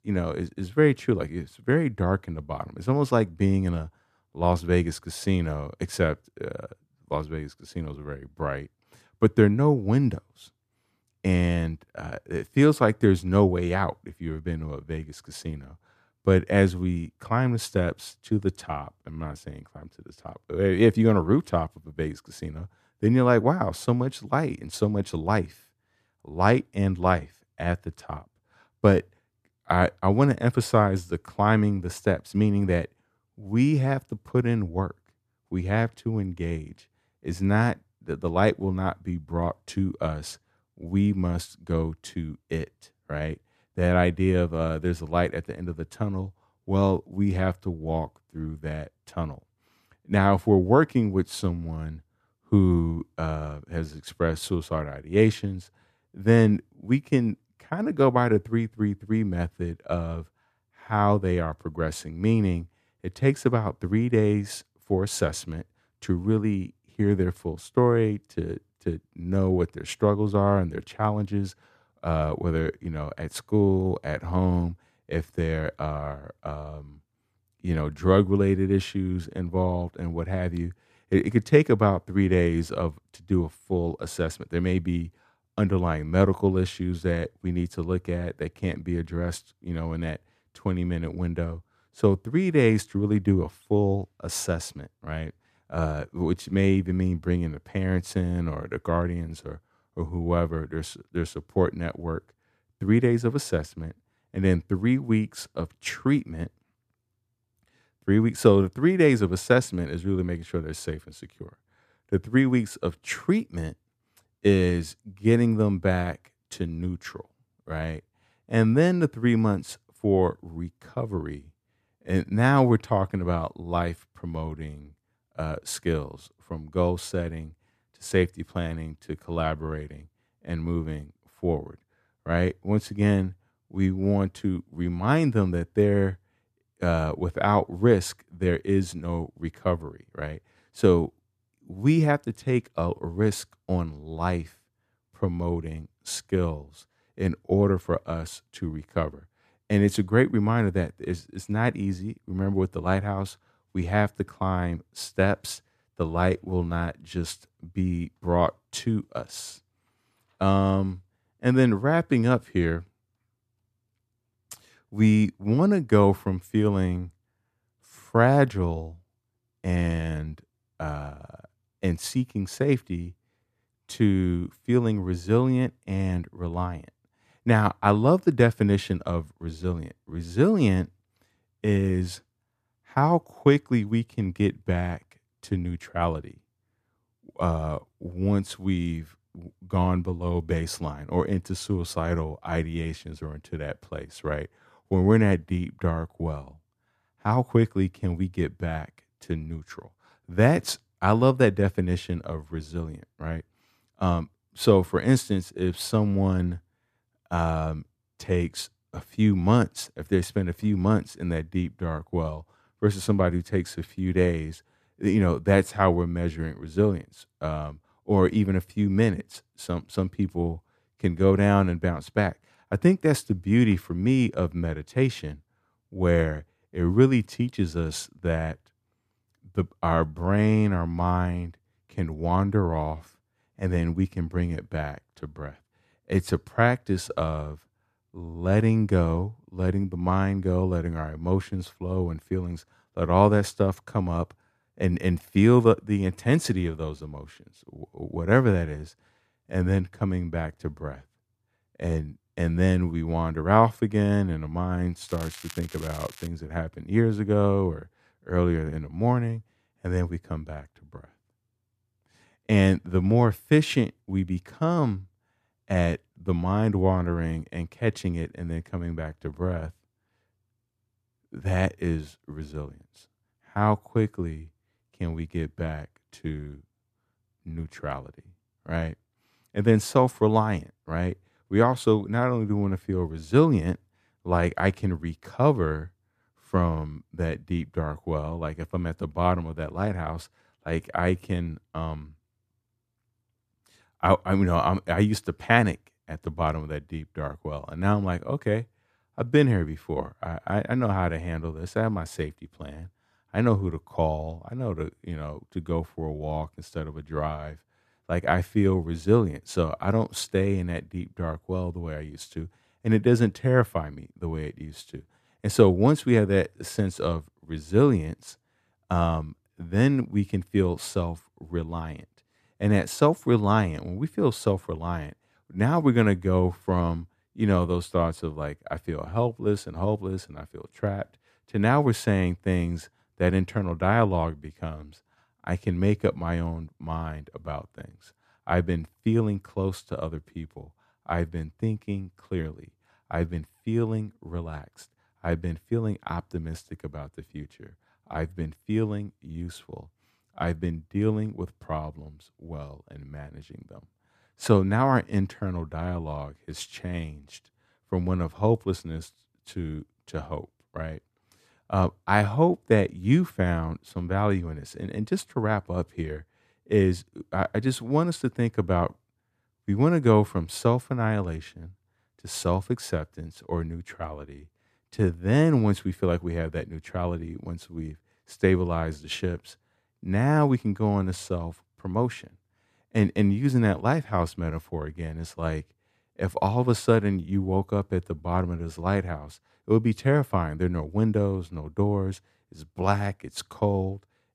you know it's, it's very true. Like it's very dark in the bottom. It's almost like being in a Las Vegas casino, except uh, Las Vegas casinos are very bright, but there are no windows, and uh, it feels like there's no way out if you've been to a Vegas casino. But as we climb the steps to the top, I'm not saying climb to the top. If you're on a rooftop of a Vegas casino. Then you're like, wow, so much light and so much life, light and life at the top. But I, I want to emphasize the climbing the steps, meaning that we have to put in work, we have to engage. It's not that the light will not be brought to us. We must go to it, right? That idea of uh, there's a light at the end of the tunnel, well, we have to walk through that tunnel. Now, if we're working with someone, who uh, has expressed suicide ideations then we can kind of go by the 333 method of how they are progressing meaning it takes about three days for assessment to really hear their full story to, to know what their struggles are and their challenges uh, whether you know at school at home if there are um, you know drug related issues involved and what have you it could take about three days of to do a full assessment. There may be underlying medical issues that we need to look at that can't be addressed you know in that 20 minute window. So three days to really do a full assessment, right, uh, which may even mean bringing the parents in or the guardians or, or whoever their their support network, three days of assessment, and then three weeks of treatment three weeks so the three days of assessment is really making sure they're safe and secure the three weeks of treatment is getting them back to neutral right and then the three months for recovery and now we're talking about life promoting uh, skills from goal setting to safety planning to collaborating and moving forward right once again we want to remind them that they're uh, without risk, there is no recovery, right? So we have to take a risk on life promoting skills in order for us to recover. And it's a great reminder that it's, it's not easy. Remember with the lighthouse, we have to climb steps. The light will not just be brought to us. Um, and then wrapping up here, we want to go from feeling fragile and uh, and seeking safety to feeling resilient and reliant. Now, I love the definition of resilient. Resilient is how quickly we can get back to neutrality uh, once we've gone below baseline or into suicidal ideations or into that place, right? when we're in that deep dark well how quickly can we get back to neutral that's i love that definition of resilient right um, so for instance if someone um, takes a few months if they spend a few months in that deep dark well versus somebody who takes a few days you know that's how we're measuring resilience um, or even a few minutes some some people can go down and bounce back I think that's the beauty for me of meditation, where it really teaches us that the, our brain, our mind, can wander off, and then we can bring it back to breath. It's a practice of letting go, letting the mind go, letting our emotions flow and feelings. Let all that stuff come up, and, and feel the the intensity of those emotions, whatever that is, and then coming back to breath, and. And then we wander off again, and the mind starts to think about things that happened years ago or earlier in the morning, and then we come back to breath. And the more efficient we become at the mind wandering and catching it and then coming back to breath, that is resilience. How quickly can we get back to neutrality, right? And then self reliant, right? We also not only do we want to feel resilient, like I can recover from that deep dark well. Like if I'm at the bottom of that lighthouse, like I can. Um, I, I you know I'm, I used to panic at the bottom of that deep dark well, and now I'm like, okay, I've been here before. I, I I know how to handle this. I have my safety plan. I know who to call. I know to you know to go for a walk instead of a drive like i feel resilient so i don't stay in that deep dark well the way i used to and it doesn't terrify me the way it used to and so once we have that sense of resilience um, then we can feel self-reliant and that self-reliant when we feel self-reliant now we're going to go from you know those thoughts of like i feel helpless and hopeless and i feel trapped to now we're saying things that internal dialogue becomes I can make up my own mind about things. I've been feeling close to other people. I've been thinking clearly. I've been feeling relaxed. I've been feeling optimistic about the future. I've been feeling useful. I've been dealing with problems well and managing them. So now our internal dialogue has changed from one of hopelessness to, to hope, right? Uh, i hope that you found some value in this and, and just to wrap up here is I, I just want us to think about we want to go from self-annihilation to self-acceptance or neutrality to then once we feel like we have that neutrality once we've stabilized the ships now we can go on to self-promotion and, and using that lifehouse metaphor again it's like if all of a sudden you woke up at the bottom of this lighthouse it would be terrifying there are no windows no doors it's black it's cold